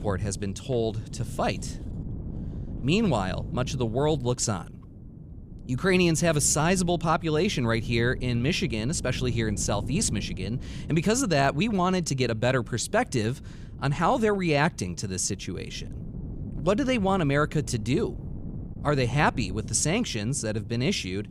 has been told to fight. Meanwhile, much of the world looks on. Ukrainians have a sizable population right here in Michigan, especially here in southeast Michigan. And because of that, we wanted to get a better perspective on how they're reacting to this situation. What do they want America to do? Are they happy with the sanctions that have been issued?